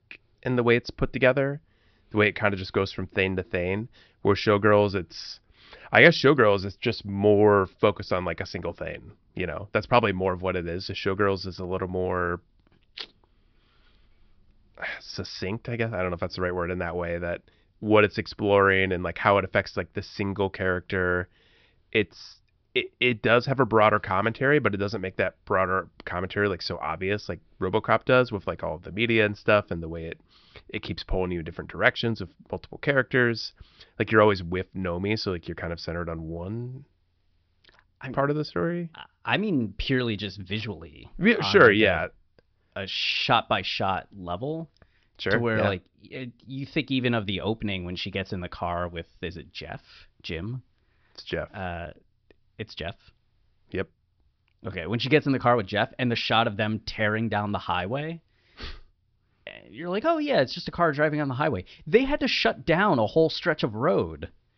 in the way it's put together. The way it kind of just goes from thing to thing. Where Showgirls, it's I guess Showgirls it's just more focused on like a single thing. You know, that's probably more of what it is. The so Showgirls is a little more succinct. I guess I don't know if that's the right word in that way. That what it's exploring and like how it affects like the single character. It's it, it does have a broader commentary, but it doesn't make that broader commentary like so obvious like Robocop does with like all of the media and stuff and the way it it keeps pulling you in different directions with multiple characters. Like you're always with Nomi, so like you're kind of centered on one I, part of the story. I mean purely just visually. Yeah, um, sure, yeah. A shot by shot level. Sure, to where, yeah. like, you think even of the opening when she gets in the car with, is it Jeff? Jim? It's Jeff. Uh, it's Jeff. Yep. Okay. When she gets in the car with Jeff and the shot of them tearing down the highway, you're like, oh, yeah, it's just a car driving on the highway. They had to shut down a whole stretch of road